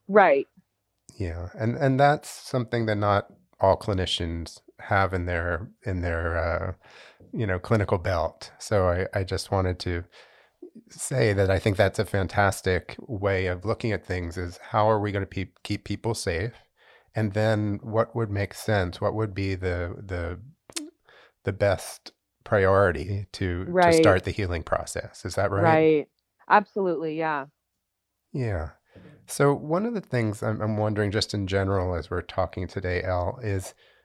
right yeah and, and that's something that not all clinicians have in their in their uh, you know clinical belt so I, I just wanted to say that i think that's a fantastic way of looking at things is how are we going to pe- keep people safe and then, what would make sense? What would be the the, the best priority to, right. to start the healing process? Is that right? Right, absolutely, yeah, yeah. So one of the things I'm, I'm wondering, just in general, as we're talking today, L, is